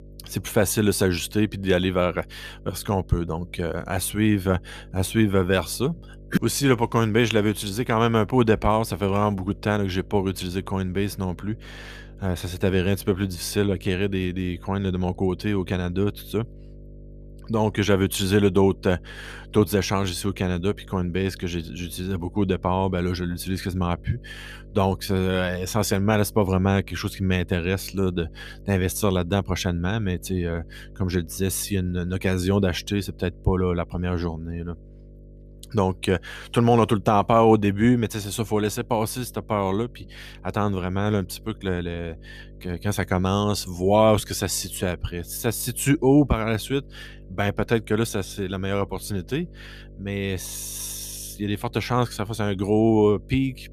C'est plus facile de s'ajuster et d'aller aller vers, vers ce qu'on peut. Donc, euh, à, suivre, à suivre vers ça. Aussi, là, pour Coinbase, je l'avais utilisé quand même un peu au départ. Ça fait vraiment beaucoup de temps là, que je n'ai pas utilisé Coinbase non plus. Euh, ça s'est avéré un petit peu plus difficile d'acquérir des, des coins là, de mon côté au Canada, tout ça. Donc, j'avais utilisé le d'autres, d'autres échanges ici au Canada, puis Coinbase que j'ai, j'utilisais beaucoup au départ, bien, là, je l'utilise quasiment plus. pu. Donc, c'est, euh, essentiellement, ce n'est pas vraiment quelque chose qui m'intéresse là, de, d'investir là-dedans prochainement. Mais euh, comme je le disais, s'il y a une, une occasion d'acheter, ce n'est peut-être pas là, la première journée. Là. Donc, euh, tout le monde a tout le temps peur au début, mais c'est ça, il faut laisser passer cette peur-là, puis attendre vraiment là, un petit peu que, le, le, que quand ça commence, voir ce que ça se situe après. Si ça se situe haut par la suite, ben peut-être que là, ça, c'est la meilleure opportunité. Mais c'est, il y a des fortes chances que ça fasse un gros euh, pic